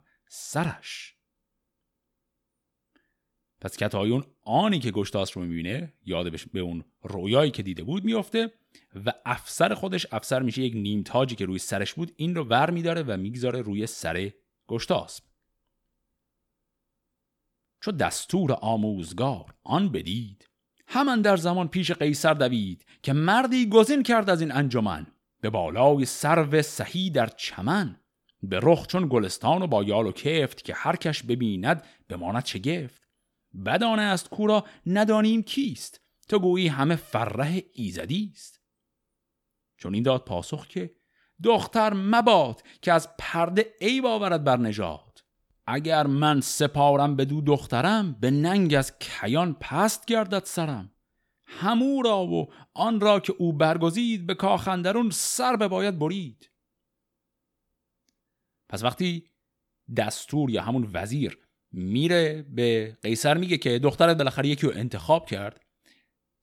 سرش پس کتایون آنی که گشتاس رو میبینه یاد به اون رویایی که دیده بود میفته و افسر خودش افسر میشه یک نیمتاجی که روی سرش بود این رو ور میداره و میگذاره روی سر گشتاس چو دستور آموزگار آن بدید همان در زمان پیش قیصر دوید که مردی گذین کرد از این انجمن به بالای سر و سحی در چمن به رخ چون گلستان و با یال و کفت که هر کش ببیند بماند چگفت بدانه از کورا ندانیم کیست تا گویی همه فرح ایزدی است چون این داد پاسخ که دختر مباد که از پرده ای باورد بر نجات اگر من سپارم به دو دخترم به ننگ از کیان پست گردد سرم همو را و آن را که او برگزید به کاخندرون سر به باید برید پس وقتی دستور یا همون وزیر میره به قیصر میگه که دخترت بالاخره یکی رو انتخاب کرد